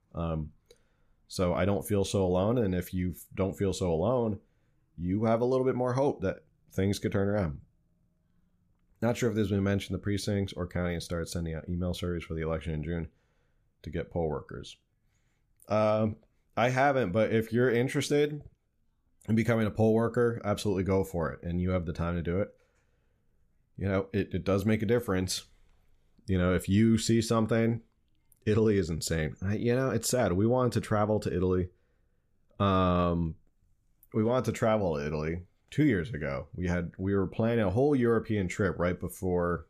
Um, so, I don't feel so alone. And if you don't feel so alone, you have a little bit more hope that things could turn around. Not sure if there's been mentioned the precincts or county and start sending out email surveys for the election in June to get poll workers. Um, I haven't, but if you're interested in becoming a poll worker, absolutely go for it. And you have the time to do it. You know it, it does make a difference. You know if you see something, Italy is insane. I, you know it's sad. We wanted to travel to Italy. Um, we wanted to travel to Italy two years ago. We had we were planning a whole European trip right before